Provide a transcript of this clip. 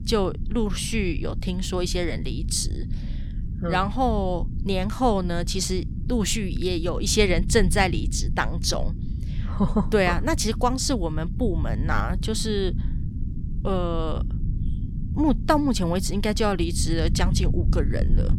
就陆续有听说一些人离职、嗯，然后年后呢，其实陆续也有一些人正在离职当中呵呵呵。对啊，那其实光是我们部门呐、啊，就是呃，目到目前为止应该就要离职了将近五个人